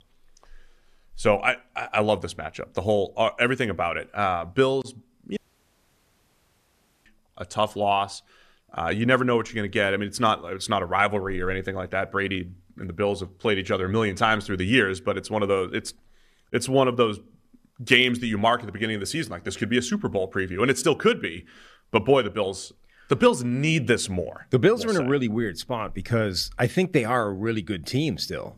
so I, I love this matchup the whole uh, everything about it uh, bills you a tough loss uh, you never know what you're going to get i mean it's not it's not a rivalry or anything like that brady and the bills have played each other a million times through the years but it's one of those it's it's one of those games that you mark at the beginning of the season like this could be a super bowl preview and it still could be but boy the bills the bills need this more the bills are we'll in say. a really weird spot because i think they are a really good team still